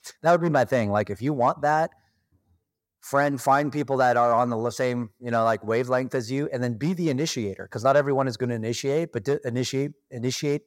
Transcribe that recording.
that would be my thing like if you want that friend find people that are on the same you know like wavelength as you and then be the initiator cuz not everyone is going to initiate but to initiate initiate